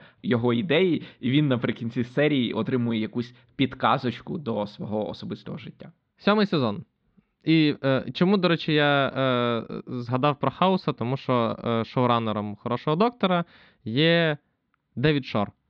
його ідеї, і він наприкінці серії. Отримує якусь підказочку до свого особистого життя. Сьомий сезон. І е, чому, до речі, я е, згадав про хауса? Тому що е, шоуранером хорошого доктора є Девід Шор.